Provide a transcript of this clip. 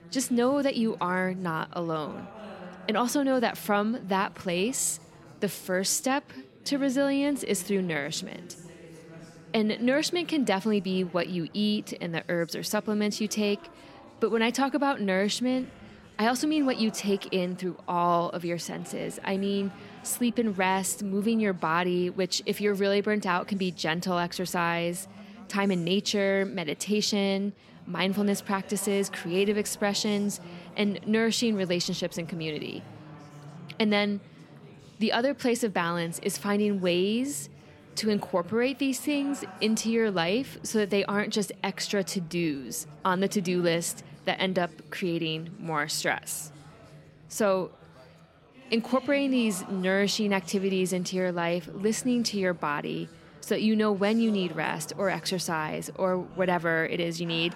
just know that you are not alone. And also know that from that place, the first step. To resilience is through nourishment. And nourishment can definitely be what you eat and the herbs or supplements you take. But when I talk about nourishment, I also mean what you take in through all of your senses. I mean sleep and rest, moving your body, which, if you're really burnt out, can be gentle exercise, time in nature, meditation, mindfulness practices, creative expressions, and nourishing relationships and community. And then the other place of balance is finding ways to incorporate these things into your life so that they aren't just extra to dos on the to do list that end up creating more stress. So, incorporating these nourishing activities into your life, listening to your body so that you know when you need rest or exercise or whatever it is you need,